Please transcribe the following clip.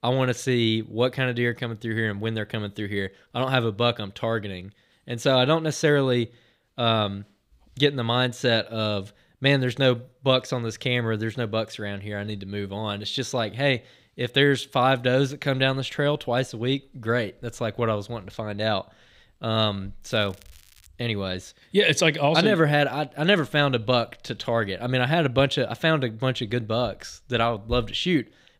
I wanna see what kind of deer are coming through here and when they're coming through here. I don't have a buck I'm targeting. And so I don't necessarily um, get in the mindset of, man, there's no bucks on this camera. There's no bucks around here. I need to move on. It's just like, hey, if there's five does that come down this trail twice a week, great. That's like what I was wanting to find out. Um, so, anyways, yeah, it's like also, I never had I, I never found a buck to target. I mean, I had a bunch of I found a bunch of good bucks that I would love to shoot,